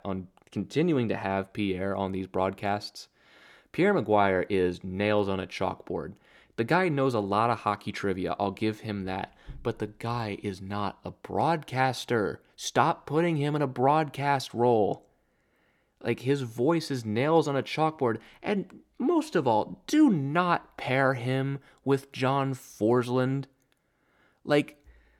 on continuing to have pierre on these broadcasts pierre maguire is nails on a chalkboard the guy knows a lot of hockey trivia i'll give him that but the guy is not a broadcaster stop putting him in a broadcast role like his voice is nails on a chalkboard and most of all do not pair him with john forsland like